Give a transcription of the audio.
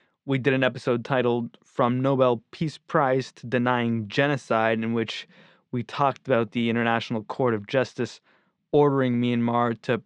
we did an episode titled "From Nobel Peace Prize to Denying Genocide," in which we talked about the International Court of Justice ordering Myanmar to